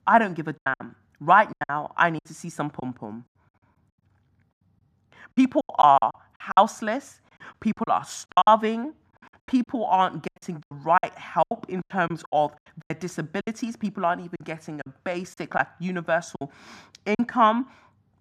I don't give a damn. Right now, I need to see some pom pom. People are houseless. People are starving. People aren't getting the right help in terms of their disabilities. People aren't even getting a basic, like universal income.